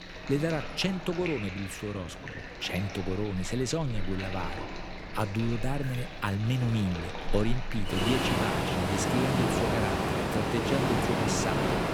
Le darà cento corone per il suo oroscopo. Cento corone, se le sogna quell'avaro. Ha dovuto darmene almeno mille. Ho riempito dieci pagine descrivendo il suo carattere e tratteggiando il suo passato,